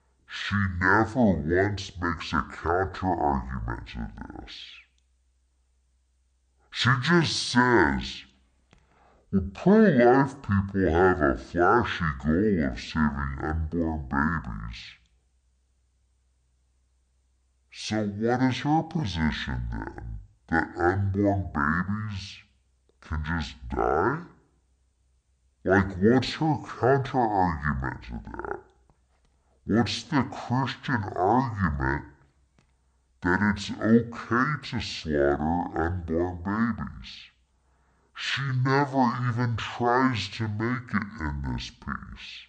She never once makes a counter argument to this. She just says, well, pro life people have a flashy goal of saving unborn babies. So what is her position then? That unborn babies can just die? Like what's her counterargument to that? What's the Christian argument that it's okay to slaughter unborn babies? She never even tries to make it in this piece.